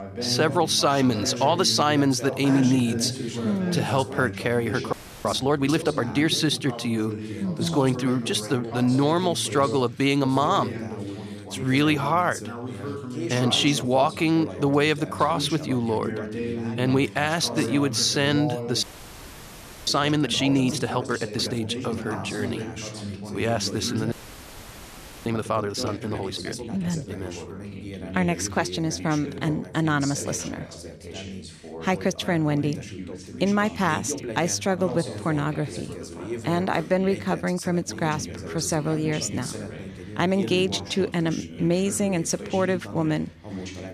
several Simons, all the Simons that Amy needs mm. to help her carry her cross. Lord, we lift up our dear sister to you mm-hmm. who's going through just the, the normal struggle of being a mom. It's really hard. And she's walking the way of the cross with you, Lord and we ask that you would send the Simon that she needs to help her at this stage of her journey. We ask this in the name of the Father, the Son, and the Holy Spirit. Amen. Amen. Our next question is from an anonymous listener. Hi Christopher and Wendy. In my past, I struggled with pornography, and I've been recovering from its grasp for several years now. I'm engaged to an amazing and supportive woman